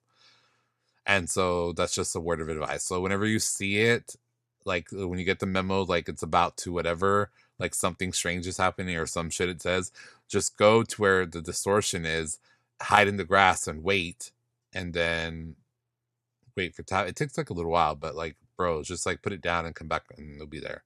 and so that's just a word of advice. So, whenever you see it, like when you get the memo, like it's about to whatever, like something strange is happening or some shit it says, just go to where the distortion is, hide in the grass, and wait. And then wait for time, ta- it takes like a little while, but like, bro, just like put it down and come back, and they'll be there.